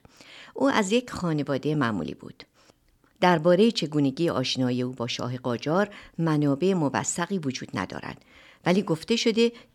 او از یک خانواده معمولی بود درباره چگونگی آشنایی او با شاه قاجار منابع موثقی وجود ندارد ولی گفته شده